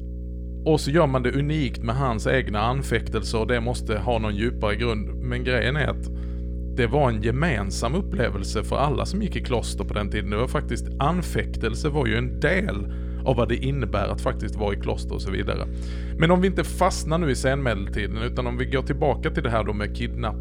Och så gör man det unikt med hans egna anfäktelser och det måste ha någon djupare grund. Men grejen är att det var en gemensam upplevelse för alla som gick i kloster på den tiden. Det var faktiskt, anfäktelse var ju en del av vad det innebär att faktiskt vara i kloster och så vidare. Men om vi inte fastnar nu i senmedeltiden, utan om vi går tillbaka till det här då med